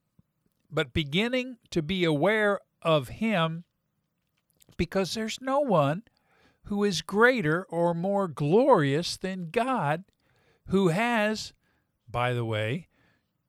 but beginning to be aware of Him, because there's no one. Who is greater or more glorious than God, who has, by the way,